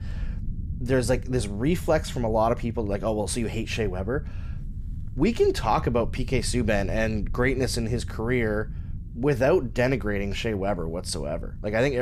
there's like this reflex from a lot of people like, oh, well, so you hate Shea Weber. We can talk about PK Suban and greatness in his career without denigrating Shea Weber whatsoever. Like I think